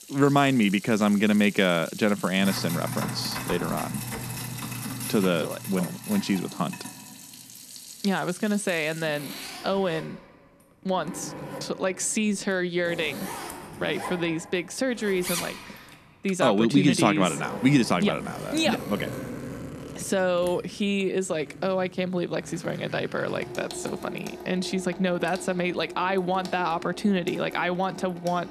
remind me because I'm gonna make a Jennifer Aniston reference later on to the to when when she's with Hunt. Yeah, I was gonna say, and then Owen wants to like sees her yearning right for these big surgeries and like these. Oh, opportunities. we can just talk about it now. We can just talk yeah. about it now. Yeah. yeah, okay. So he is like, oh, I can't believe Lexi's wearing a diaper. Like that's so funny. And she's like, no, that's amazing. Like I want that opportunity. Like I want to want.